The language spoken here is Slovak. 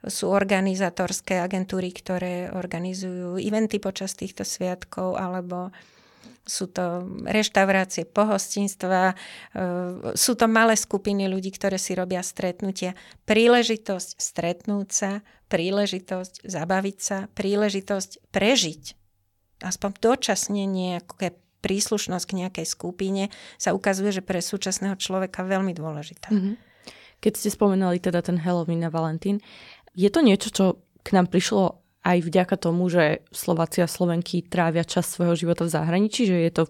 sú organizatorské agentúry, ktoré organizujú eventy počas týchto sviatkov, alebo sú to reštaurácie, pohostinstvá, sú to malé skupiny ľudí, ktoré si robia stretnutia. Príležitosť stretnúť sa, príležitosť zabaviť sa, príležitosť prežiť, aspoň dočasne nejaké príslušnosť k nejakej skupine, sa ukazuje, že pre súčasného človeka je veľmi dôležitá. Mhm. Keď ste spomenuli teda ten Halloween a Valentín, je to niečo, čo k nám prišlo. Aj vďaka tomu, že Slováci a Slovenky trávia čas svojho života v zahraničí, že je to